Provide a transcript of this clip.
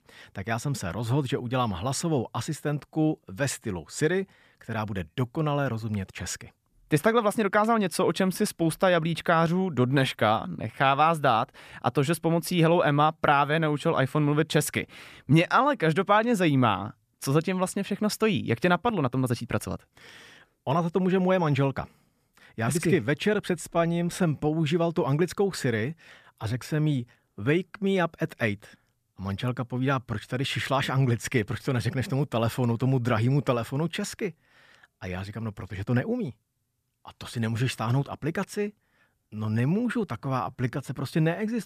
tak já jsem se rozhodl, že udělám hlasovou asistentku ve stylu Siri, která bude dokonale rozumět česky. Ty jsi takhle vlastně dokázal něco, o čem si spousta jablíčkářů do dneška nechává zdát a to, že s pomocí Hello Emma právě naučil iPhone mluvit česky. Mě ale každopádně zajímá, co za tím vlastně všechno stojí. Jak tě napadlo na tom na začít pracovat? Ona za to může moje manželka. Já vždycky. vždycky večer před spaním jsem používal tu anglickou Siri a řekl jsem jí wake me up at eight. A manželka povídá, proč tady šišláš anglicky, proč to neřekneš tomu telefonu, tomu drahému telefonu česky. A já říkám, no protože to neumí a to si nemůžeš stáhnout aplikaci? No nemůžu, taková aplikace prostě